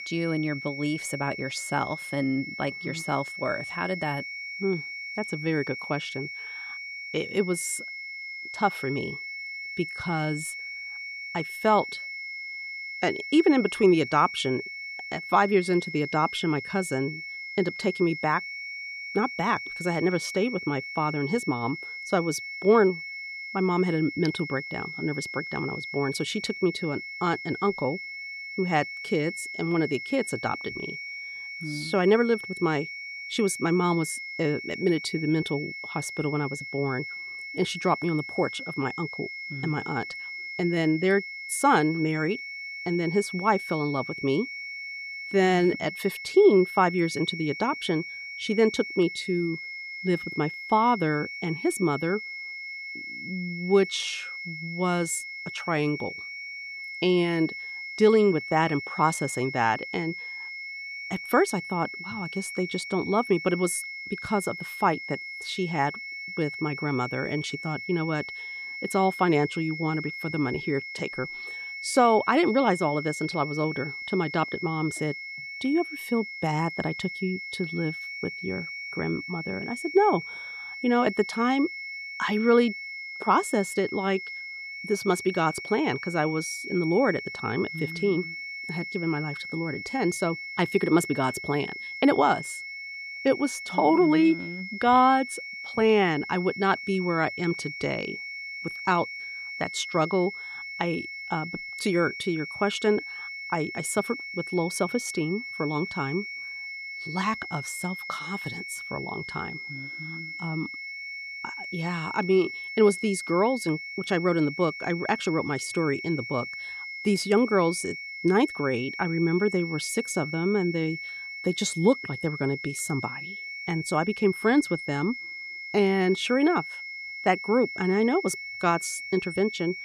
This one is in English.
you and your beliefs about yourself and like mm-hmm. your self worth? How did that? Hmm. That's a very good question. It it was tough for me because I felt, and even in between the adoption, at five years into the adoption, my cousin ended up taking me back not back because I had never stayed with my father and his mom so I was born my mom had a mental breakdown a nervous breakdown when I was born so she took me to an aunt and uncle who had kids and one of the kids adopted me mm. so I never lived with my she was my mom was uh, admitted to the mental hospital when I was born and she dropped me on the porch of my uncle mm. and my aunt and then their son married and then his wife fell in love with me then at 15 5 years into the adoption she then took me to live with my father and his mother, which was a triangle. And dealing with that and processing that. And at first I thought, wow, I guess they just don't love me, but it was because of the fight that she had with my grandmother. And she thought, you know what, it's all financial. You want to for the money here, take her. So I didn't realize all of this until I was older, until my adopted mom said, do you ever feel bad that I took you to live with your grandmother? And I said, no, you know, at the time, I really processed it like this must be God's plan because I was in the Lord at the time at fifteen. Mm-hmm. I had given my life to the Lord at ten. so I figured it must be God's plan and it was. It was totally mm-hmm. God's plan. I would not be where I am today without that struggle I uh, but to your to your question. I, I suffered with low self esteem for a long time, lack of self confidence for a long time. Mm-hmm. Um, yeah, I mean, it was these girls, in, which I wrote in the book. I actually wrote my story in the book. These young girls, in ninth grade. I remember they were six of them, and they they just looked like they were going to be somebody. And so I became friends with them. And sure enough, that group. And I know it was God's intervention,